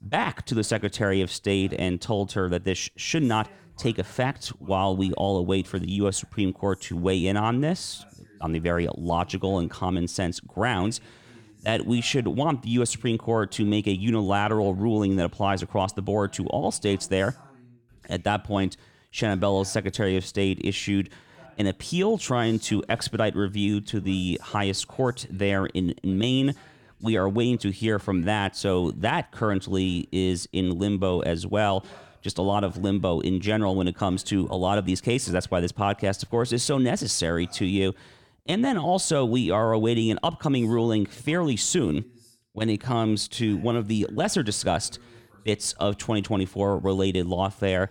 back to the Secretary of State and told her that this should not take effect while we all await for the U.S. Supreme Court to weigh in on this on the very logical and common sense grounds. That we should want the US Supreme Court to make a unilateral ruling that applies across the board to all states there. At that point, Shannon Bello's Secretary of State, issued an appeal trying to expedite review to the highest court there in, in Maine. We are waiting to hear from that. So that currently is in limbo as well. Just a lot of limbo in general when it comes to a lot of these cases. That's why this podcast, of course, is so necessary to you. And then also, we are awaiting an upcoming ruling fairly soon when it comes to one of the lesser discussed bits of 2024 related lawfare.